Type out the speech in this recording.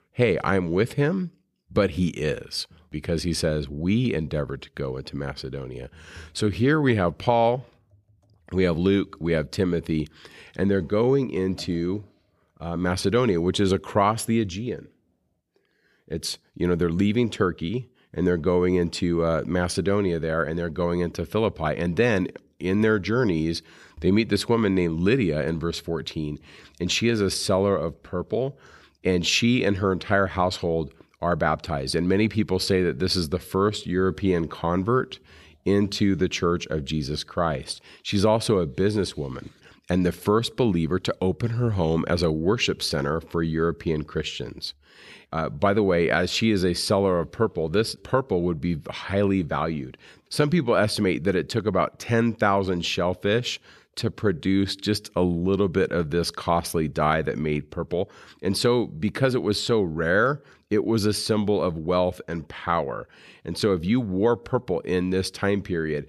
hey, I'm with him, but he is because he says, we endeavor to go into Macedonia. So, here we have Paul, we have Luke, we have Timothy, and they're going into uh, Macedonia, which is across the Aegean. It's, you know, they're leaving Turkey and they're going into uh, Macedonia there and they're going into Philippi. And then in their journeys, they meet this woman named Lydia in verse 14. And she is a seller of purple. And she and her entire household are baptized. And many people say that this is the first European convert into the church of Jesus Christ. She's also a businesswoman. And the first believer to open her home as a worship center for European Christians. Uh, by the way, as she is a seller of purple, this purple would be highly valued. Some people estimate that it took about 10,000 shellfish. To produce just a little bit of this costly dye that made purple. And so, because it was so rare, it was a symbol of wealth and power. And so, if you wore purple in this time period,